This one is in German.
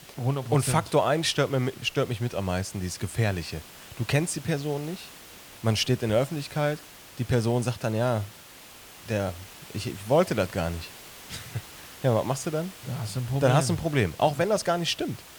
100%. Und Faktor 1 stört, mir, stört mich mit am meisten, dieses Gefährliche. Du kennst die Person nicht, man steht in der Öffentlichkeit, die Person sagt dann: Ja, der, ich, ich wollte das gar nicht. ja, was machst du dann? Da dann hast du ein Problem, auch wenn das gar nicht stimmt.